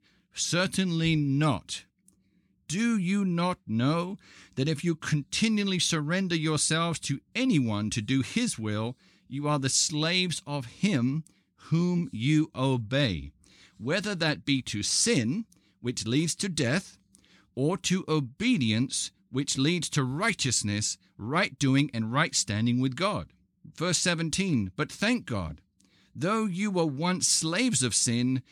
Certainly not. Do you not know that if you continually surrender yourselves to anyone to do his will, you are the slaves of him whom you obey? Whether that be to sin, which leads to death, or to obedience, which leads to righteousness, right doing, and right standing with God. Verse 17. But thank God, though you were once slaves of sin,